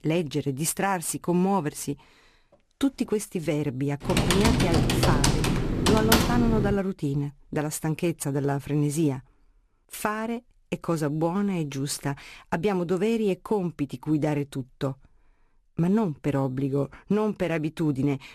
leggere, distrarsi, commuoversi. Tutti questi verbi accompagnati al fare lo allontanano dalla routine, dalla stanchezza, dalla frenesia. Fare è cosa buona e giusta. Abbiamo doveri e compiti cui dare tutto. Ma non per obbligo, non per abitudine,